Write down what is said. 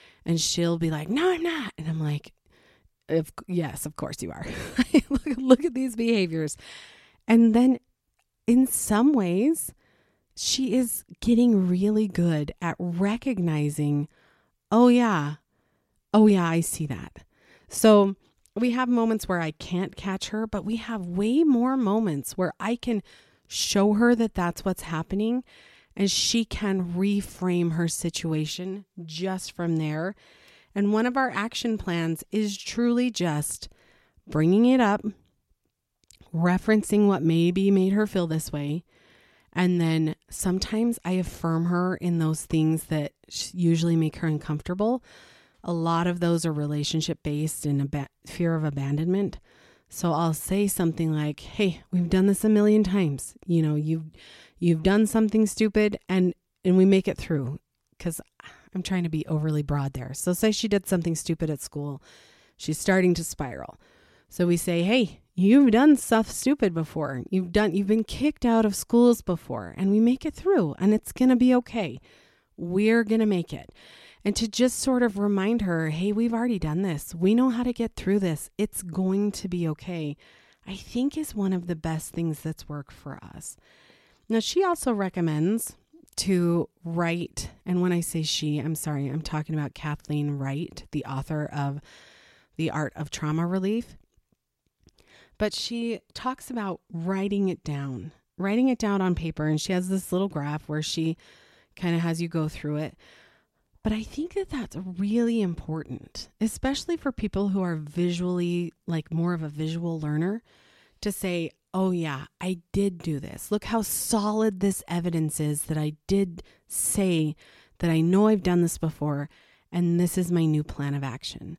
and she'll be like, no, I'm not. And I'm like, if, yes, of course you are. look, look at these behaviors. And then in some ways, she is getting really good at recognizing, oh, yeah, oh, yeah, I see that. So we have moments where I can't catch her, but we have way more moments where I can show her that that's what's happening. And she can reframe her situation just from there, and one of our action plans is truly just bringing it up, referencing what maybe made her feel this way, and then sometimes I affirm her in those things that usually make her uncomfortable. A lot of those are relationship-based and a fear of abandonment so i'll say something like hey we've done this a million times you know you've you've done something stupid and and we make it through because i'm trying to be overly broad there so say she did something stupid at school she's starting to spiral so we say hey you've done stuff stupid before you've done you've been kicked out of schools before and we make it through and it's gonna be okay we're gonna make it and to just sort of remind her, hey, we've already done this. We know how to get through this. It's going to be okay. I think is one of the best things that's worked for us. Now, she also recommends to write, and when I say she, I'm sorry, I'm talking about Kathleen Wright, the author of The Art of Trauma Relief. But she talks about writing it down, writing it down on paper. And she has this little graph where she kind of has you go through it. But I think that that's really important, especially for people who are visually, like more of a visual learner, to say, oh, yeah, I did do this. Look how solid this evidence is that I did say that I know I've done this before, and this is my new plan of action.